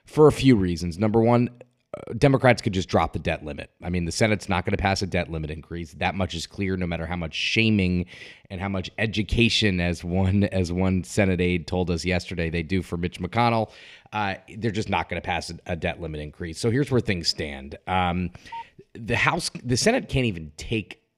for a few reasons. Number one, democrats could just drop the debt limit i mean the senate's not going to pass a debt limit increase that much is clear no matter how much shaming and how much education as one as one senate aide told us yesterday they do for mitch mcconnell uh, they're just not going to pass a debt limit increase so here's where things stand um, the house the senate can't even take